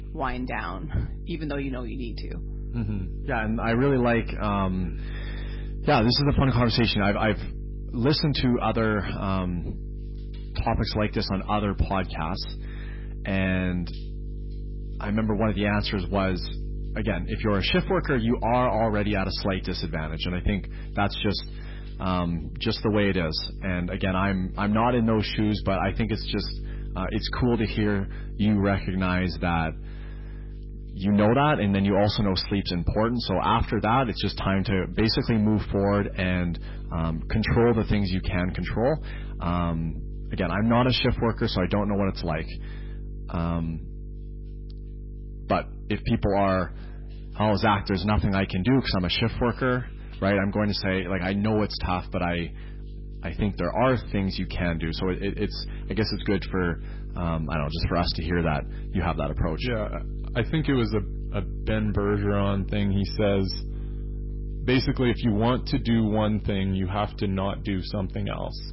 wind down, even though you know you need to. Mm-hmm. Yeah, and I really like. Um, yeah, this is a fun conversation. I've I've listened to other um, topics like this on other podcasts, and I remember one of the answers was. Again, if you're a shift worker, you are already at a slight disadvantage and I think that's just um, just the way it is. And again, I'm I'm not in those shoes, but I think it's just uh, it's cool to hear you recognize that you know that and then you also know sleep's important. So after that it's just time to basically move forward and um, control the things you can control. Um, again, I'm not a shift worker so I don't know what it's like. Um, but if people are, Oh Zach, there's nothing I can do because I'm a shift worker, right? I'm going to say like I know it's tough, but I, I think there are things you can do. So it, it's I guess it's good for, um, I don't know, just for us to hear that you have that approach. Yeah, I think it was a, a Ben Bergeron thing. He says, basically, if you want to do one thing, you have to not do something else.